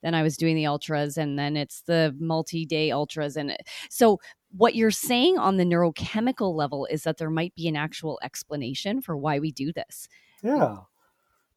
then I was doing the ultras, and then it's the multi day ultras, and it. so what you're saying on the neurochemical level is that there might be an actual explanation for why we do this. Yeah.